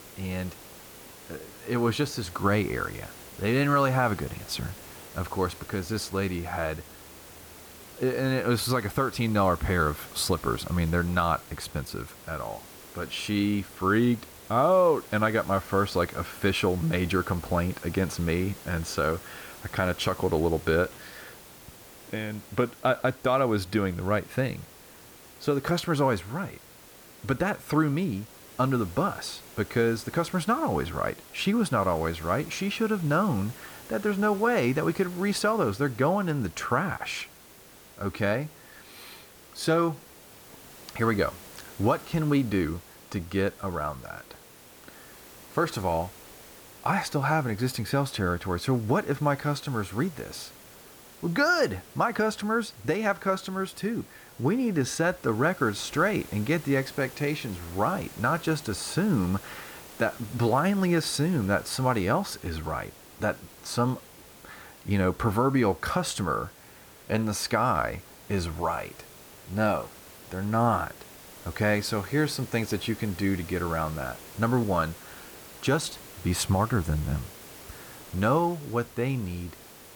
and it was just this gray area they didn't really have a good answer of course because this lady had and it was like a 13 dollar pair of slippers i mean they're not expensive at all but she freaked out and i got my first like official major complaint against me and so i kind of chuckled a little bit and, but I, I thought I was doing the right thing. So the customer's always right. But that threw me under the bus because the customer's not always right. She was not always right. She should have known that there's no way that we could resell those, they're going in the trash. Okay. So here we go. What can we do to get around that? First of all, I still have an existing sales territory. So what if my customers read this? Well good, my customers, they have customers too. We need to set the record straight and get the expectations right, not just assume that blindly assume that somebody else is right, that some you know proverbial customer in the sky is right. No, they're not. Okay, so here's some things that you can do to get around that. Number one, just be smarter than them. Know what they need